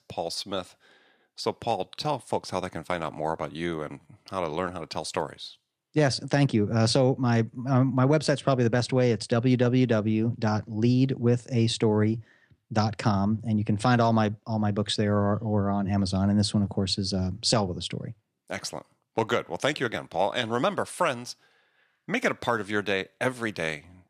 Paul Smith. So, Paul, tell folks how they can find out more about you and how to learn how to tell stories. Yes, thank you. Uh, so, my uh, my website's probably the best way. It's www.leadwithastory.com com and you can find all my all my books there or, or on Amazon. and this one, of course, is uh, sell with a story. Excellent. Well, good. well thank you again, Paul. And remember, friends, make it a part of your day every day